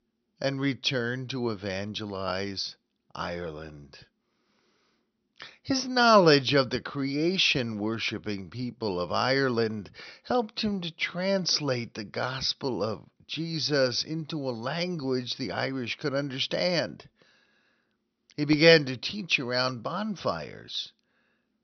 and returned to evangelize Ireland. His knowledge of the creation worshipping people of Ireland helped him to translate the gospel of Jesus into a language the Irish could understand. He began to teach around bonfires,